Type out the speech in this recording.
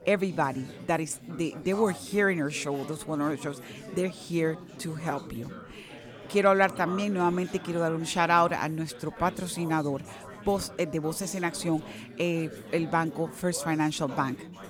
everybody. That is, they, they were here in our show. Those one other shows. They're here to help you. Quiero hablar también. Nuevamente quiero dar un shout out a nuestro patrocinador de voces en acción, el banco First Financial Bank.